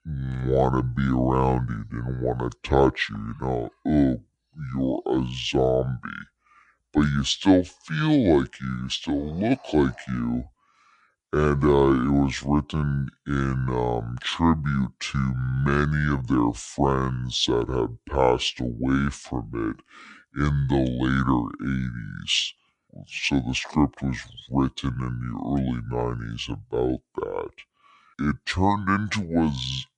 want to be around you, didn't want to touch you. You know, oh, you're a zombie, but you still feel like you, you still look like you. And uh, it was written in um, tribute to many of their friends that had passed away from it in the later 80s. So the script was written in the early 90s about that. It turned into was